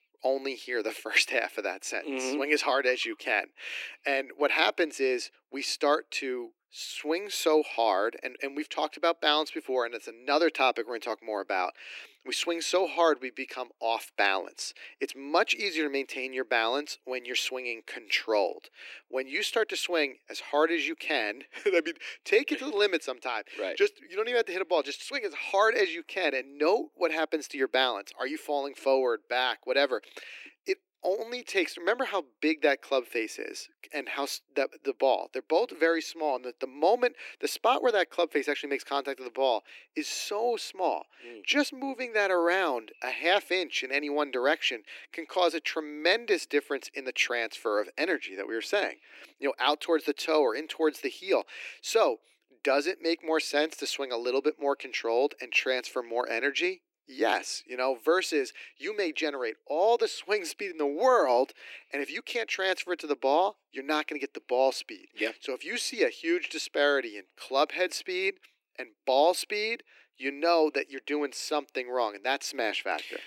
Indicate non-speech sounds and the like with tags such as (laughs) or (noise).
only hear the first half of that sentence, mm-hmm. swing as hard as you can. And what happens is we start to. Swing so hard, and and we've talked about balance before, and it's another topic we're going to talk more about. We swing so hard, we become off balance. It's much easier to maintain your balance when you're swinging controlled. When you start to swing as hard as you can, (laughs) I mean, take it to the (laughs) limit. sometime right? Just you don't even have to hit a ball. Just swing as hard as you can, and note what happens to your balance. Are you falling forward, back, whatever? It. Only takes, remember how big that club face is and how that, the ball, they're both very small. And the, the moment, the spot where that club face actually makes contact with the ball is so small. Mm. Just moving that around a half inch in any one direction can cause a tremendous difference in the transfer of energy that we were saying, you know, out towards the toe or in towards the heel. So, does it make more sense to swing a little bit more controlled and transfer more energy? Yes you know versus you may generate all the swing speed in the world and if you can't transfer it to the ball you're not going to get the ball speed yeah so if you see a huge disparity in club head speed and ball speed you know that you're doing something wrong and that's smash factor